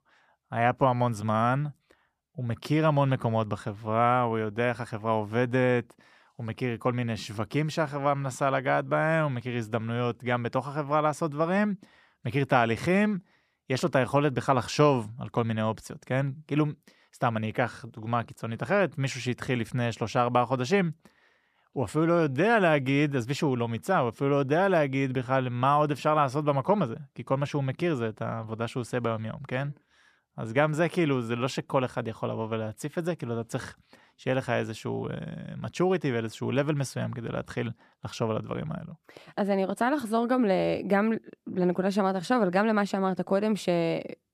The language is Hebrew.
היה פה המון זמן. הוא מכיר המון מקומות בחברה, הוא יודע איך החברה עובדת, הוא מכיר כל מיני שווקים שהחברה מנסה לגעת בהם, הוא מכיר הזדמנויות גם בתוך החברה לעשות דברים, מכיר תהליכים, יש לו את היכולת בכלל לחשוב על כל מיני אופציות, כן? כאילו, סתם אני אקח דוגמה קיצונית אחרת, מישהו שהתחיל לפני שלושה, ארבעה חודשים, הוא אפילו לא יודע להגיד, עזבי שהוא לא מיצה, הוא אפילו לא יודע להגיד בכלל מה עוד אפשר לעשות במקום הזה, כי כל מה שהוא מכיר זה את העבודה שהוא עושה ביום יום, כן? אז גם זה כאילו זה לא שכל אחד יכול לבוא ולהציף את זה כאילו אתה צריך שיהיה לך איזה שהוא uh, maturity ואיזה level מסוים כדי להתחיל לחשוב על הדברים האלו. אז אני רוצה לחזור גם לגמל, לנקודה שאמרת עכשיו אבל גם למה שאמרת קודם